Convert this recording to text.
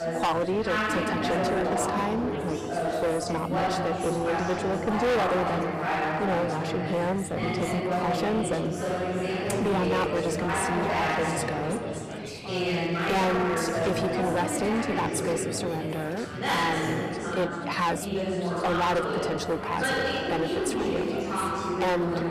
quality to, to touch into at this time. Like, there's not much that any individual can do other than, you know, washing hands and taking precautions. And beyond that, we're just going to see how things go. And if you can rest into that space of surrender, um, it has a lot of potentially positive benefits for you. And